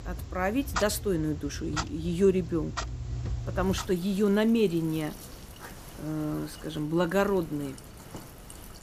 отправить достойную душу ее ребенку, потому что ее намерения, скажем, благородные.